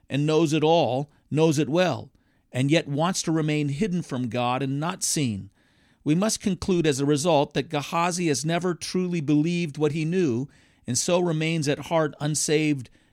and knows it all, knows it well, and yet wants to remain hidden from God and not seen. We must conclude as a result that Gehazi has never truly believed what he knew and so remains at heart unsaved